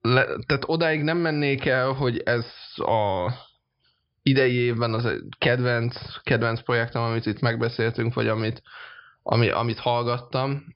le, tehát odáig nem mennék el, hogy ez a idei évben az egy kedvenc, kedvenc projektem, amit itt megbeszéltünk, vagy amit, ami, amit hallgattam,